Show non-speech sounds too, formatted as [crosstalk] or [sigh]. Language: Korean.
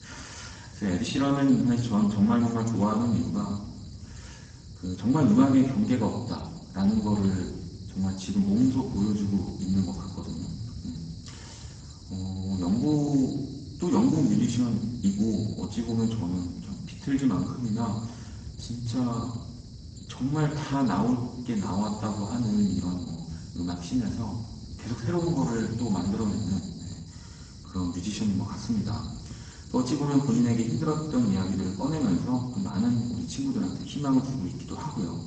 에드시러는 [laughs] 사실 전 정말 정말 좋아하는 이유가 그 정말 음악의 경계가 없다라는 거를 정말 지금 몸소 보여주고 있는 것 같거든요. 음. 어뭐 영국 또 영국 뮤지션이고 어찌 보면 저는 좀 비틀즈만큼이나 진짜 정말 다 나올게 나왔다고 하는 이런 뭐 음악씬에서 계속 새로운 거를 또 만들어내는 네, 그런 뮤지션인 것 같습니다. 또 어찌 보면 본인에게 힘들었던 이야기들을 꺼내면서 또 많은 우리 친구들한테 희망을 주고 있기도 하고요.